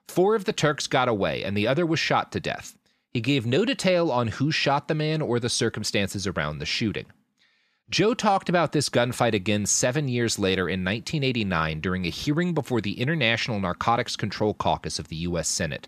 four of the Turks got away and the other was shot to death. He gave no detail on who shot the man or the circumstances around the shooting. Joe talked about this gunfight again 7 years later in 1989 during a hearing before the International Narcotics Control Caucus of the US Senate,